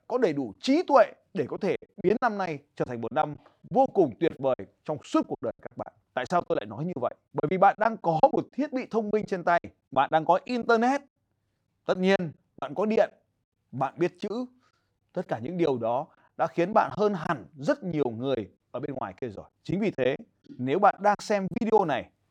có đầy đủ trí tuệ để có thể biến năm nay trở thành một năm vô cùng tuyệt vời trong suốt cuộc đời của các bạn. Tại sao tôi lại nói như vậy? Bởi vì bạn đang có một thiết bị thông minh trên tay, bạn đang có Internet. Tất nhiên, bạn có điện, bạn biết chữ, tất cả những điều đó đã khiến bạn hơn hẳn rất nhiều người ở bên ngoài kia rồi. Chính vì thế, nếu bạn đang xem video này,